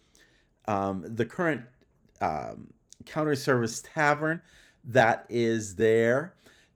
um, the current um, counter service tavern that is there.